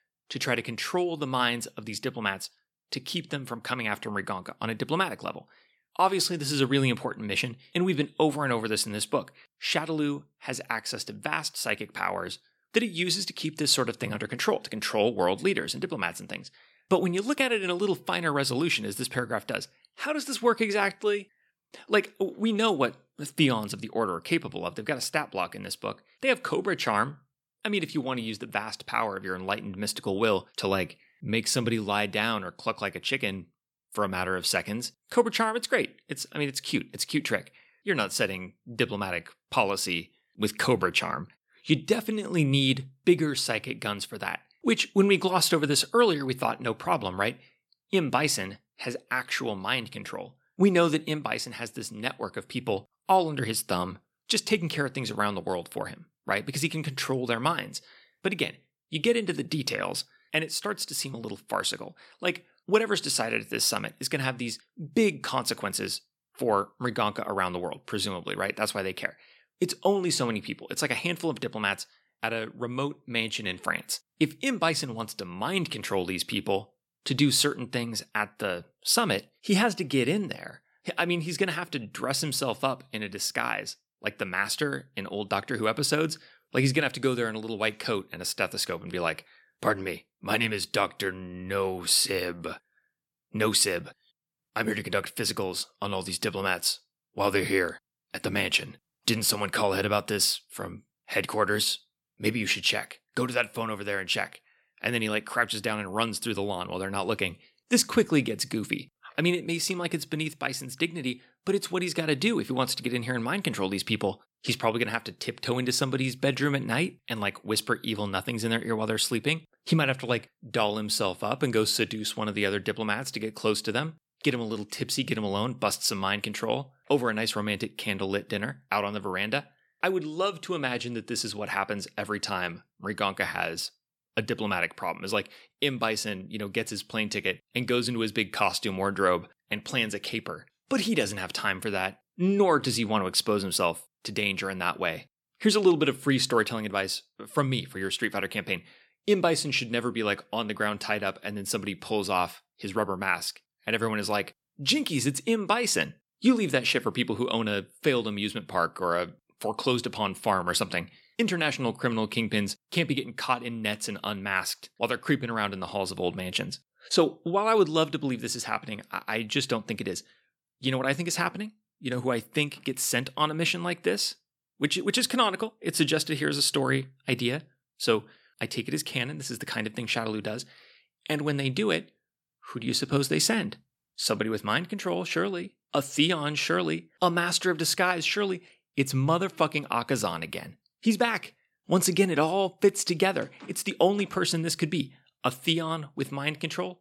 to try to control the minds of these diplomats to keep them from coming after Migonka on a diplomatic level. Obviously this is a really important mission and we've been over and over this in this book. Chatelou has access to vast psychic powers that it uses to keep this sort of thing under control, to control world leaders and diplomats and things. But when you look at it in a little finer resolution as this paragraph does, how does this work exactly? Like we know what the Theons of the Order are capable of. They've got a stat block in this book. They have cobra charm. I mean if you want to use the vast power of your enlightened mystical will to like make somebody lie down or cluck like a chicken for a matter of seconds cobra charm it's great it's i mean it's cute it's a cute trick you're not setting diplomatic policy with cobra charm you definitely need bigger psychic guns for that which when we glossed over this earlier we thought no problem right m-bison has actual mind control we know that m-bison has this network of people all under his thumb just taking care of things around the world for him right because he can control their minds but again you get into the details and it starts to seem a little farcical. Like whatever's decided at this summit is gonna have these big consequences for Mriganka around the world, presumably, right? That's why they care. It's only so many people. It's like a handful of diplomats at a remote mansion in France. If M. Bison wants to mind control these people to do certain things at the summit, he has to get in there. I mean, he's gonna have to dress himself up in a disguise like the master in old Doctor Who episodes. Like he's gonna have to go there in a little white coat and a stethoscope and be like, Pardon me. My name is Dr. No Sib. No Sib. I'm here to conduct physicals on all these diplomats while they're here at the mansion. Didn't someone call ahead about this from headquarters? Maybe you should check. Go to that phone over there and check. And then he, like, crouches down and runs through the lawn while they're not looking. This quickly gets goofy. I mean, it may seem like it's beneath Bison's dignity, but it's what he's got to do if he wants to get in here and mind control these people. He's probably going to have to tiptoe into somebody's bedroom at night and, like, whisper evil nothings in their ear while they're sleeping he might have to like doll himself up and go seduce one of the other diplomats to get close to them get him a little tipsy get him alone bust some mind control over a nice romantic candlelit dinner out on the veranda i would love to imagine that this is what happens every time mariganka has a diplomatic problem it's like m bison you know gets his plane ticket and goes into his big costume wardrobe and plans a caper but he doesn't have time for that nor does he want to expose himself to danger in that way here's a little bit of free storytelling advice from me for your street fighter campaign Im bison should never be like on the ground tied up, and then somebody pulls off his rubber mask, and everyone is like, Jinkies, it's Im bison. You leave that shit for people who own a failed amusement park or a foreclosed upon farm or something. International criminal kingpins can't be getting caught in nets and unmasked while they're creeping around in the halls of old mansions. So, while I would love to believe this is happening, I just don't think it is. You know what I think is happening? You know who I think gets sent on a mission like this, which, which is canonical. It's suggested here as a story idea. So, I take it as canon. This is the kind of thing Shadaloo does. And when they do it, who do you suppose they send? Somebody with mind control, surely. A Theon, surely. A master of disguise, surely. It's motherfucking Akazan again. He's back. Once again, it all fits together. It's the only person this could be. A Theon with mind control